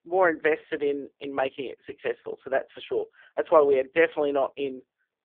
more invested in in making it successful so that's for sure that's why we are definitely not in